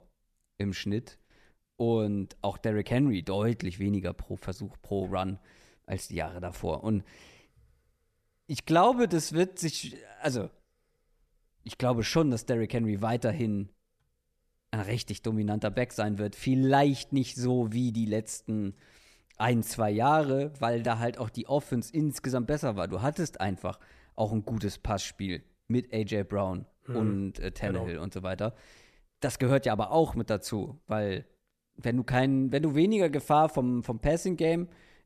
im Schnitt und auch Derek Henry deutlich weniger pro Versuch, pro Run als die Jahre davor. Und ich glaube, das wird sich, also. Ich glaube schon, dass Derrick Henry weiterhin ein richtig dominanter Back sein wird. Vielleicht nicht so wie die letzten ein, zwei Jahre, weil da halt auch die Offense insgesamt besser war. Du hattest einfach auch ein gutes Passspiel mit AJ Brown mhm. und äh, Tannehill genau. und so weiter. Das gehört ja aber auch mit dazu, weil wenn du, kein, wenn du weniger Gefahr vom, vom Passing Game